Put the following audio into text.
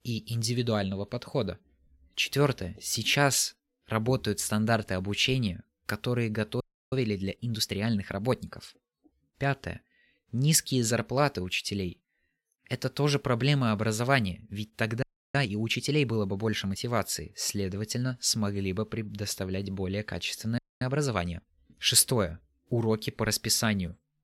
и индивидуального подхода. Четвертое. Сейчас работают стандарты обучения, которые готовили для индустриальных работников. Пятое. Низкие зарплаты учителей. Это тоже проблема образования, ведь тогда и у учителей было бы больше мотивации, следовательно, смогли бы предоставлять более качественное образование. Шестое. Уроки по расписанию,